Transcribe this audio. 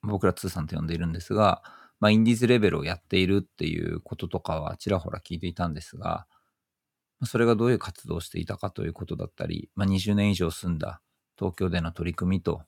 僕ら通さんと呼んでいるんですが、まあ、インディーズレベルをやっているっていうこととかはちらほら聞いていたんですが、それがどういう活動をしていたかということだったり、まあ、20年以上住んだ東京での取り組みと